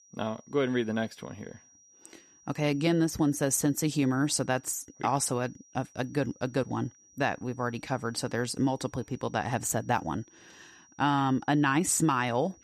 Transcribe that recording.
Now go ahead and read the next one here. Okay. Again, this one says sense of humor, so that's Wait. also a, a a good a good one that we've already covered. So there's multiple people that have said that one. Um, a nice smile.